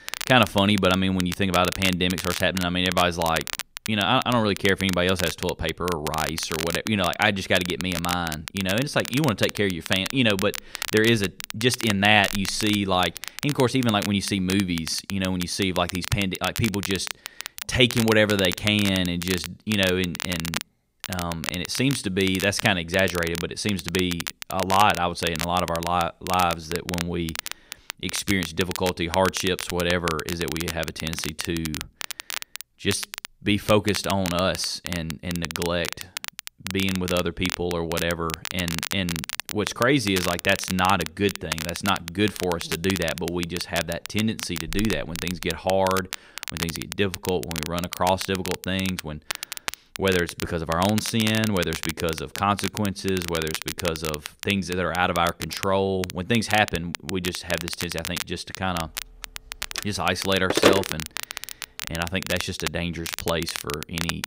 kinda funny, but I mean when you think about a pandemic starts happening, I mean everybody's like you know I, I don't really care if anybody else has toilet paper or rice or whatever you know like i just got to get me a mine you know and it's like you want to take care of your family, you know but there is a just in that you see like and of course even like when you see movies you know when you see like these pandi- like people just taking whatever they can and just you know and and um, and it seems to be that's kind of exaggerated but it seems to be a lot i would say in a lot of our li- lives that when we experience difficulty hardships whatever is that we have a tendency to just be focused on us and, and neglect being with other people or whatever. And and what's crazy is like that's not a good thing. That's not good for us to do that, but we just have that tendency to do that when things get hard, when things get difficult, when we run across difficult things, when whether it's because of our own sin, whether it's because of consequences, whether it's because of things that are out of our control. When things happen, we just have this tendency, I think, just to kind of just isolate ourselves and and i think that's just a dangerous place for any,